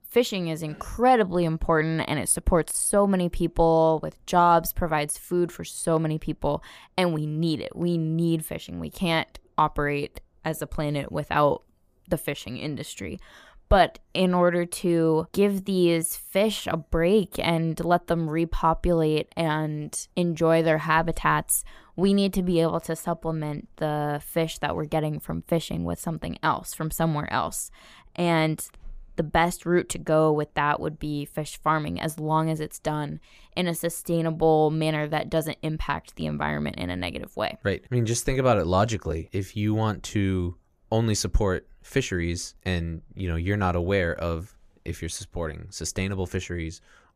fishing is incredibly important and it supports so many people with jobs, provides food for so many people, and we need it. We need fishing. We can't operate as a planet without the fishing industry. But in order to give these fish a break and let them repopulate and enjoy their habitats, we need to be able to supplement the fish that we're getting from fishing with something else from somewhere else and the best route to go with that would be fish farming as long as it's done in a sustainable manner that doesn't impact the environment in a negative way right i mean just think about it logically if you want to only support fisheries and you know you're not aware of if you're supporting sustainable fisheries